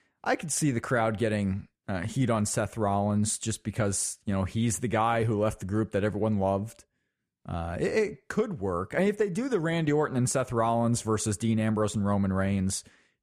I could see the crowd getting uh, heat on Seth Rollins just because you know he's the guy who left the group that everyone loved. Uh, it, it could work I mean, if they do the Randy Orton and Seth Rollins versus Dean Ambrose and Roman Reigns.